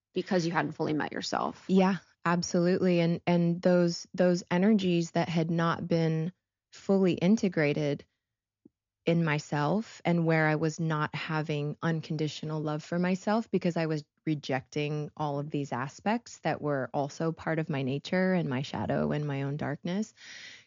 because you hadn't fully met yourself. Yeah, absolutely. And, and those, those energies that had not been fully integrated in myself and where I was not having unconditional love for myself because I was rejecting all of these aspects that were also part of my nature and my shadow and my own darkness